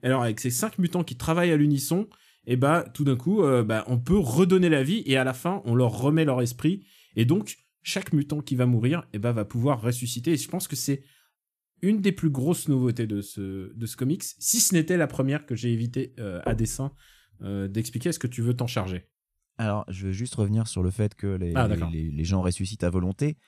Alors avec ces cinq mutants qui travaillent à l'unisson, et ben bah, tout d'un coup, euh, ben bah, on peut redonner la vie. Et à la fin, on leur remet leur esprit, et donc chaque mutant qui va mourir, et ben bah, va pouvoir ressusciter. Et je pense que c'est une des plus grosses nouveautés de ce, de ce comics, si ce n'était la première que j'ai évité euh, à dessein euh, d'expliquer, est-ce que tu veux t'en charger Alors, je veux juste revenir sur le fait que les, ah, les, les gens ressuscitent à volonté.